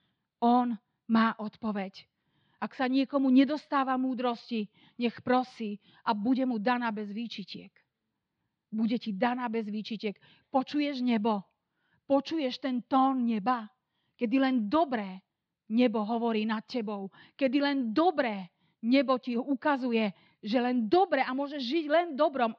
on má odpoveď. Ak sa niekomu nedostáva múdrosti, nech prosí a bude mu daná bez výčitiek bude ti daná bez výčitek. Počuješ nebo? Počuješ ten tón neba? Kedy len dobré nebo hovorí nad tebou. Kedy len dobré nebo ti ukazuje, že len dobré a môže žiť len dobrom.